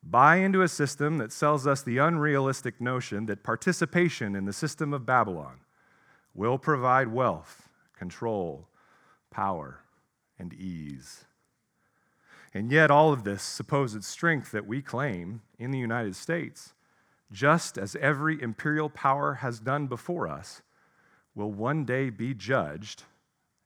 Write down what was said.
buy into a system that sells us the unrealistic notion that participation in the system of Babylon will provide wealth, control, power. And ease. And yet, all of this supposed strength that we claim in the United States, just as every imperial power has done before us, will one day be judged